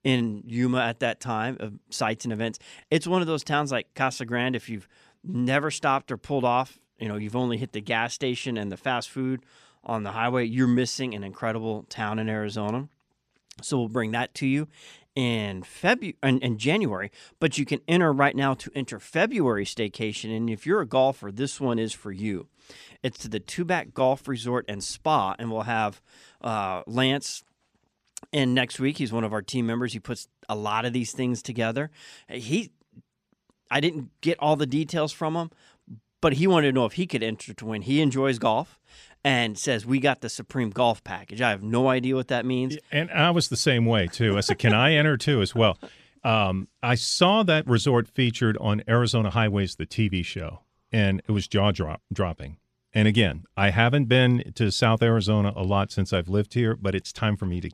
in Yuma at that time of uh, sights and events. It's one of those towns like Casa Grande if you've. Never stopped or pulled off. You know, you've only hit the gas station and the fast food on the highway. You're missing an incredible town in Arizona. So, we'll bring that to you in February and in, in January. But you can enter right now to enter February Staycation. And if you're a golfer, this one is for you. It's to the Tubac Golf Resort and Spa. And we'll have uh, Lance in next week. He's one of our team members. He puts a lot of these things together. He I didn't get all the details from him, but he wanted to know if he could enter to win. He enjoys golf, and says we got the supreme golf package. I have no idea what that means. And I was the same way too. I said, "Can I enter too as well?" Um, I saw that resort featured on Arizona Highways, the TV show, and it was jaw dro- dropping. And again, I haven't been to South Arizona a lot since I've lived here, but it's time for me to